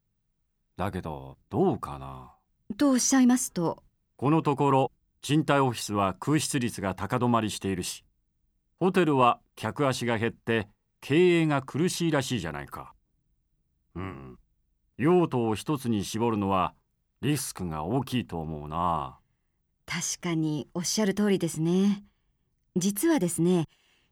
だけどどうかなとおっしゃいますとこのところ賃貸オフィスは空室率が高止まりしているしホテルは客足が減って経営が苦しいらしいじゃないか、うん、用途を1つに絞るのはリスクが大きいと思うな確かにおっしゃる通りですね実はですね